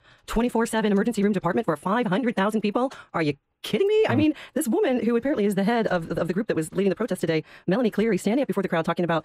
24/7 emergency room department for 500,000 people are you Kidding me? Uh. I mean, this woman who apparently is the head of th- of the group that was leading the protest today, Melanie Cleary, standing up before the crowd talking about